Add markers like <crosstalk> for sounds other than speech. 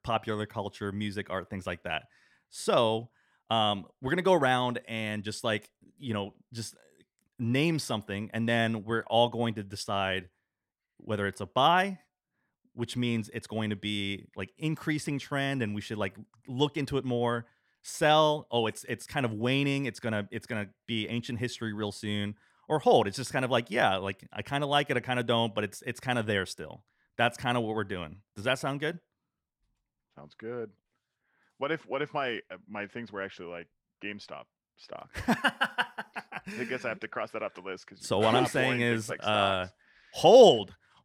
popular culture, music, art, things like that. So um, we're going to go around and just like, you know, just name something and then we're all going to decide whether it's a buy which means it's going to be like increasing trend and we should like look into it more sell oh it's it's kind of waning it's going to it's going to be ancient history real soon or hold it's just kind of like yeah like I kind of like it I kind of don't but it's it's kind of there still that's kind of what we're doing does that sound good sounds good what if what if my my things were actually like GameStop stock <laughs> I guess I have to cross that off the list so you're what not I'm saying is like uh, hold,